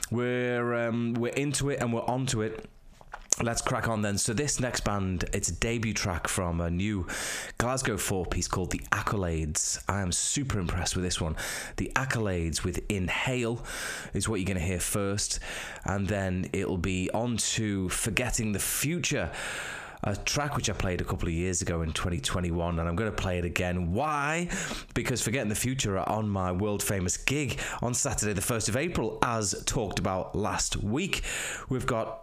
We're um, we're into it and we're onto it. Let's crack on then. So this next band, it's a debut track from a new Glasgow four-piece called the Accolades. I am super impressed with this one. The Accolades with Inhale is what you're going to hear first. And then it'll be on to Forgetting the Future, a track which I played a couple of years ago in 2021. And I'm gonna play it again. Why? Because Forgetting the Future are on my world famous gig on Saturday, the 1st of April, as talked about last week. We've got